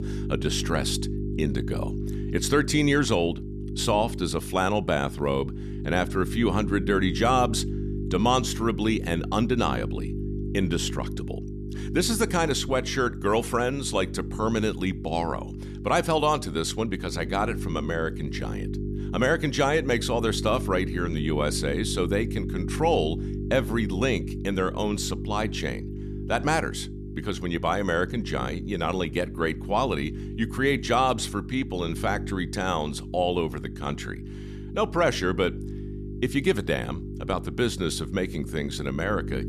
a distressed indigo. It's thirteen years old, soft as a flannel bathrobe, and after a few hundred dirty jobs, Demonstrably and undeniably indestructible. This is the kind of sweatshirt girlfriends like to permanently borrow, but I've held on to this one because I got it from American Giant. American Giant makes all their stuff right here in the USA so they can control every link in their own supply chain. That matters because when you buy American Giant, you not only get great quality, you create jobs for people in factory towns all over the country. No pressure, but if you give a damn about the business of making things in america,